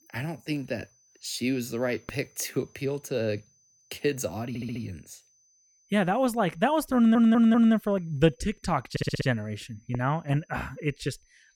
I don't think that she was the right pick to appeal to a kids' audience. Yeah, that was like, that was thrown in there for like the TikTok generation, you know? And uh, it's just,